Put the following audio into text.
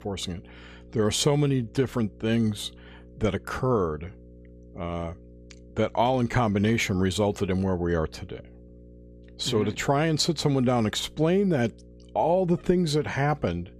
it. There are so many different things that occurred uh, that all in combination resulted in where we are today. So mm-hmm. to try and sit someone down, explain that all the things that